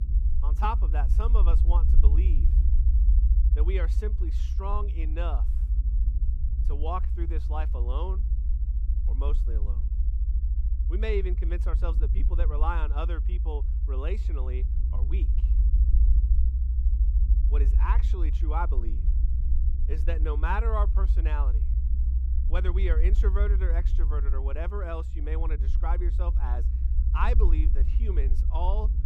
On top of that, some of us want to believe. That we are simply strong enough to walk through this life alone or mostly alone. We may even convince ourselves that people that rely on other people relationally are weak. What is actually true, I believe, is that no matter our personality, whether we are introverted or extroverted or whatever else you may want to describe yourself as, I believe that humans, all